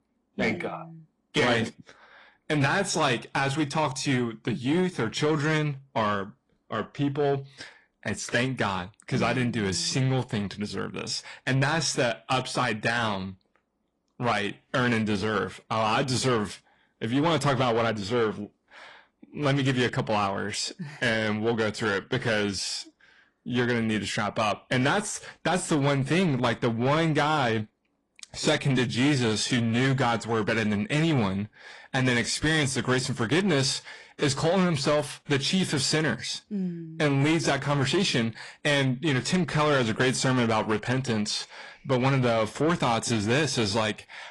Thank yeah. God, get right? In. And that's like as we talk to you, the youth or children or our people, it's thank God because mm-hmm. I didn't do a single thing to deserve this, and that's the upside down, right? Earn and deserve. Oh, I deserve. If you want to talk about what I deserve, let me give you a couple hours and we'll go through it because you're gonna need to strap up. And that's that's the one thing, like the one guy second to Jesus who knew God's word better than anyone, and then experienced the grace and forgiveness is calling himself the chief of sinners Mm. and leads that conversation. And you know, Tim Keller has a great sermon about repentance, but one of the forethoughts is this is like,